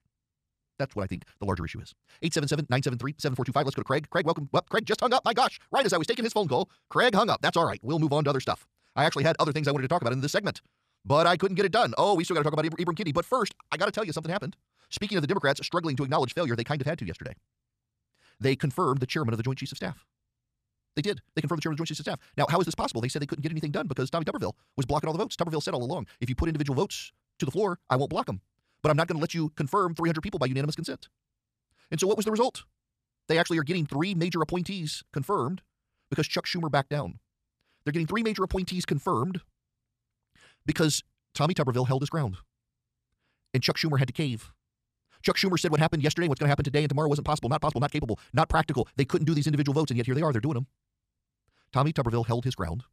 that's what i think the larger issue is 877 let's go to craig craig welcome well craig just hung up my gosh right as i was taking his phone call craig hung up that's all right we'll move on to other stuff I actually had other things I wanted to talk about in this segment but I couldn't get it done. Oh, we still got to talk about Ibram Abr- Kidney. but first I got to tell you something happened. Speaking of the Democrats struggling to acknowledge failure they kind of had to yesterday. They confirmed the chairman of the Joint Chiefs of Staff. They did. They confirmed the chairman of the Joint Chiefs of Staff. Now, how is this possible? They said they couldn't get anything done because Tommy Tupperville was blocking all the votes, tuberville said all along, if you put individual votes to the floor, i won't block them. but i'm not going to let you confirm 300 people by unanimous consent. and so what was the result? they actually are getting three major appointees confirmed because chuck schumer backed down. they're getting three major appointees confirmed because Tommy Tuberville held his ground and Chuck Schumer had to cave. Chuck Schumer said what happened yesterday and what's going to happen today and tomorrow wasn't possible, not possible, not capable, not practical. They couldn't do these individual votes and yet here they are, they're doing them. Tommy Tuberville held his ground